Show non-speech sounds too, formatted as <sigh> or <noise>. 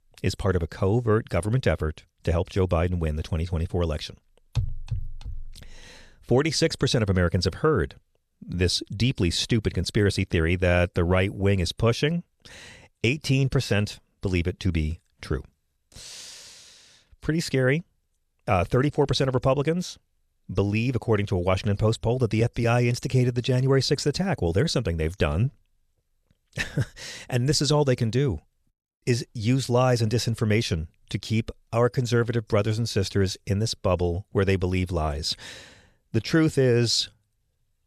is part of a covert government effort to help Joe Biden win the 2024 election. 46% of Americans have heard this deeply stupid conspiracy theory that the right wing is pushing. 18% believe it to be true. Pretty scary. Uh, 34% of Republicans believe, according to a Washington Post poll, that the FBI instigated the January 6th attack. Well, there's something they've done. <laughs> and this is all they can do is use lies and disinformation to keep our conservative brothers and sisters in this bubble where they believe lies. The truth is